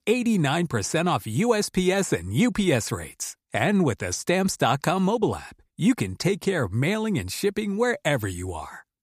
89% off USPS and UPS rates, and with the Stamps.com mobile app. You can take care of mailing and shipping wherever you are.